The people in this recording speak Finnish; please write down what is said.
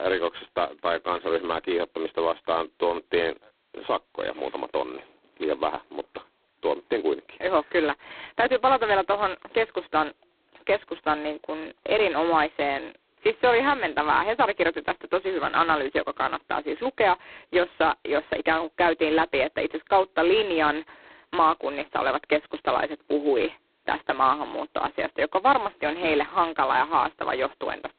rikoksesta tai kansaryhmää kiihottamista vastaan tuomittiin sakkoja muutama tonni, liian vähän, mutta kuitenkin. Joo, kyllä. Täytyy palata vielä tuohon keskustan, keskustan niin kuin erinomaiseen, siis se oli hämmentävää. Hesar kirjoitti tästä tosi hyvän analyysin, joka kannattaa siis lukea, jossa jossa ikään kuin käytiin läpi, että itse asiassa kautta linjan maakunnissa olevat keskustalaiset puhui tästä maahanmuuttoasiasta, joka varmasti on heille hankala ja haastava johtuen